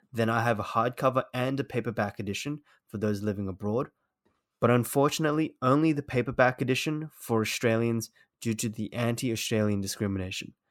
then I have a hardcover and a paperback edition for those living abroad. But unfortunately, only the paperback edition for Australians due to the anti Australian discrimination.